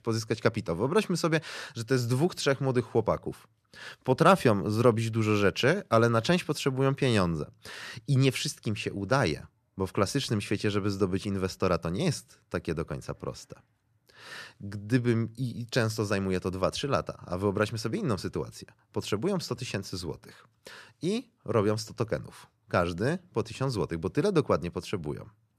pozyskać kapitał. Wyobraźmy sobie, że to jest dwóch, trzech młodych chłopaków. Potrafią zrobić dużo rzeczy, ale na część potrzebują pieniądze. I nie wszystkim się udaje, bo w klasycznym świecie, żeby zdobyć inwestora, to nie jest takie do końca proste. Gdybym i często zajmuje to 2-3 lata, a wyobraźmy sobie inną sytuację. Potrzebują 100 tysięcy złotych i robią 100 tokenów. Każdy po 1000 złotych, bo tyle dokładnie potrzebują.